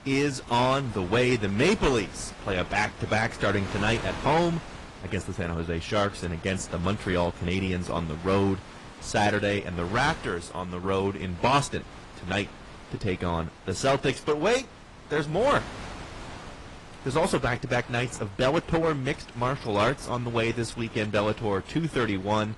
is on the way. The Maple Leafs play a back to back starting tonight at home against the San Jose Sharks and against the Montreal Canadiens on the road Saturday, and the Raptors on the road in Boston tonight to take on the Celtics. But wait, there's more. There's also back to back nights of Bellator Mixed Martial Arts on the way this weekend. Bellator 231